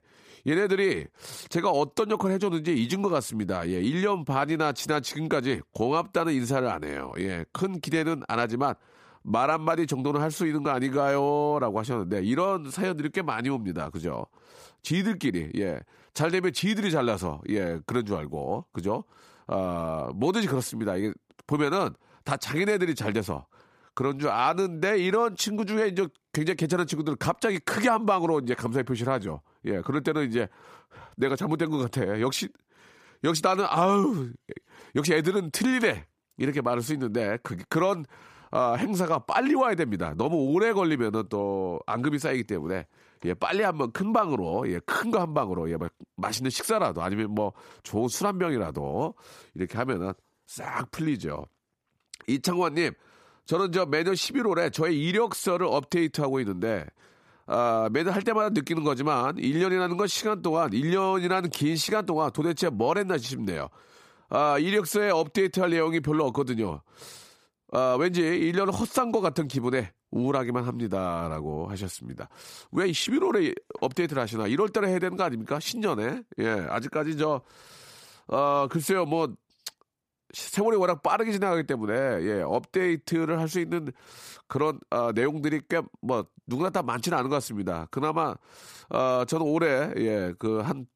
얘네들이 제가 어떤 역할을 해줬는지 잊은 것 같습니다. 예, 1년 반이나 지난 지금까지 고맙다는 인사를 안 해요. 예, 큰 기대는 안 하지만, 말 한마디 정도는 할수 있는 거 아닌가요? 라고 하셨는데, 이런 사연들이 꽤 많이 옵니다. 그죠? 지희들끼리, 예, 잘 되면 지희들이 잘나서, 예, 그런 줄 알고, 그죠? 아 뭐든지 그렇습니다. 이게 보면은, 다 자기네들이 잘 돼서, 그런 줄 아는데 이런 친구 중에 이제 굉장히 괜찮은 친구들 갑자기 크게 한 방으로 이제 감사의 표시를 하죠. 예, 그럴 때는 이제 내가 잘못된 것 같아. 역시, 역시 나는 아우, 역시 애들은 틀리네 이렇게 말할 수 있는데 그런 어, 행사가 빨리 와야 됩니다. 너무 오래 걸리면 또안 급이 쌓이기 때문에 예, 빨리 한번 큰 방으로 예, 큰거한 방으로 예, 맛있는 식사라도 아니면 뭐 좋은 술한 병이라도 이렇게 하면은 싹 풀리죠. 이창원님. 저는 저 매년 11월에 저의 이력서를 업데이트 하고 있는데 아, 매달 할 때마다 느끼는 거지만 1년이라는 건 시간 동안 1년이라는 긴 시간 동안 도대체 뭘 했나 싶네요. 아, 이력서에 업데이트 할 내용이 별로 없거든요. 아, 왠지 1년을 헛산 거 같은 기분에 우울하기만 합니다라고 하셨습니다. 왜 11월에 업데이트를 하시나? 이럴 때에 해야 되는 거 아닙니까? 신년에. 예. 아직까지 저 아, 글쎄요. 뭐 세월이 워낙 빠르게 지나가기 때문에, 예, 업데이트를 할수 있는 그런, 어, 아, 내용들이 꽤, 뭐, 누구나 다많지는 않은 것 같습니다. 그나마, 어, 아, 저는 올해, 예, 그, 한